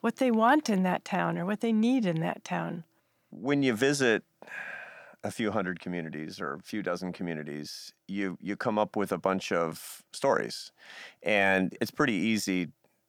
what they want in that town or what they need in that town. When you visit, a few hundred communities or a few dozen communities you you come up with a bunch of stories and it's pretty easy